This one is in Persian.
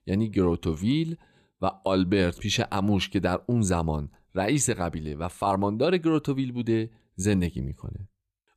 یعنی گروتوویل و آلبرت پیش اموش که در اون زمان رئیس قبیله و فرماندار گروتوویل بوده زندگی میکنه.